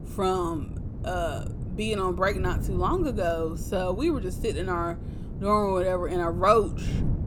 from uh, being on break not too long ago, so we were just sitting in our dorm or whatever, and a roach